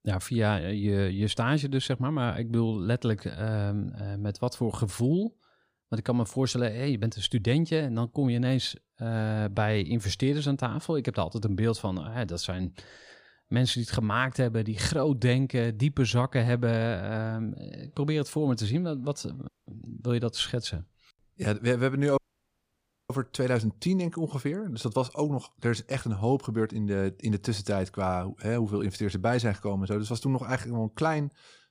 Ja, via je, je stage dus, zeg maar. Maar ik bedoel letterlijk um, met wat voor gevoel? Want ik kan me voorstellen, hey, je bent een studentje en dan kom je ineens uh, bij investeerders aan tafel. Ik heb er altijd een beeld van, uh, hey, dat zijn mensen die het gemaakt hebben, die groot denken, diepe zakken hebben. Um, ik probeer het voor me te zien. Wat, wat wil je dat schetsen? Ja, we hebben nu over 2010 denk ik ongeveer. Dus dat was ook nog, er is echt een hoop gebeurd in de, in de tussentijd qua hè, hoeveel investeerders erbij zijn gekomen. En zo. Dus was toen nog eigenlijk wel een klein,